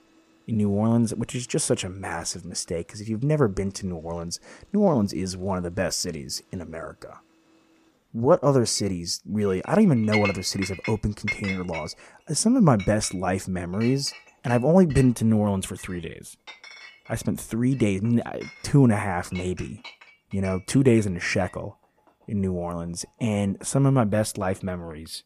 In New Orleans, which is just such a massive mistake, because if you've never been to New Orleans, New Orleans is one of the best cities in America. What other cities, really? I don't even know what other cities have open container laws. Some of my best life memories, and I've only been to New Orleans for three days. I spent three days, two and a half, maybe, you know, two days in a shekel in New Orleans. And some of my best life memories